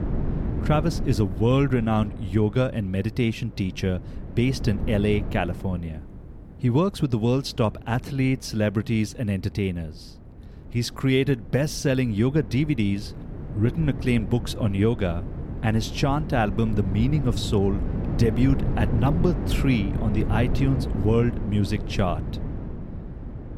Travis is a world-renowned yoga and meditation teacher based in LA, California. He works with the world's top athletes, celebrities, and entertainers. He's created best-selling yoga DVDs, written acclaimed books on yoga, and his chant album, The Meaning of Soul, debuted at number three on the iTunes World Music Chart.